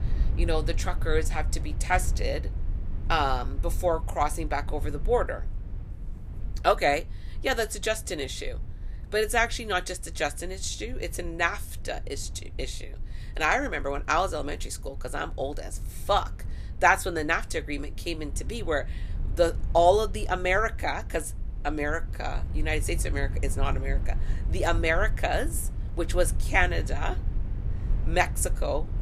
you know the truckers have to be tested um, before crossing back over the border. Okay, yeah, that's a Justin issue but it's actually not just a justin issue it's a nafta issue and i remember when i was elementary school cuz i'm old as fuck that's when the nafta agreement came into be where the all of the america cuz america united states of america is not america the americas which was canada mexico